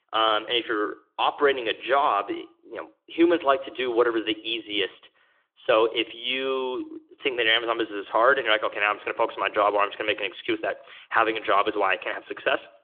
um, and if you're operating a job, you know, humans like to do whatever is the easiest. So if you think that your Amazon business is hard and you're like, okay, now I'm just going to focus on my job or I'm just going to make an excuse that having a job is why I can't have success,